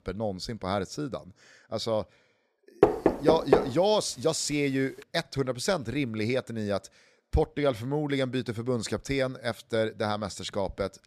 någonsin på här sidan. Alltså, jag, jag, jag, jag ser ju 100% rimligheten i att Portugal förmodligen byter förbundskapten efter det här mästerskapet,